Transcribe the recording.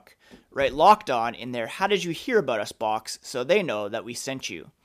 write locked on in their how did you hear about us box so they know that we sent you.